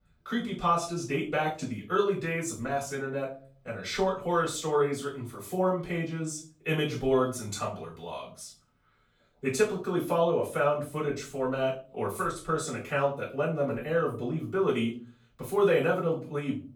creepy pastas date back to the early days of mass internet and are short horror stories written for forum pages, image boards, and Tumblr blogs they typically follow a found footage format or first-person account that lend them an air of believability before they inevitably